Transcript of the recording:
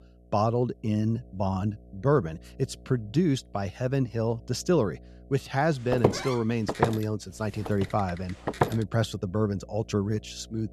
Bottled in Bond bourbon. It's produced by Heaven Hill Distillery, which has been and still remains family owned since 1935. And I'm impressed with the bourbon's ultra rich, smooth